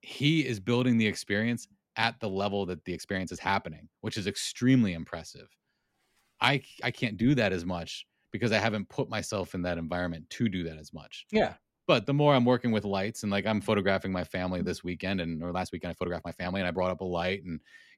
he is building the experience at the level that the experience is happening, which is extremely impressive. I I can't do that as much. Because I haven't put myself in that environment to do that as much. Yeah, but the more I'm working with lights and like I'm photographing my family this weekend and or last weekend I photographed my family and I brought up a light and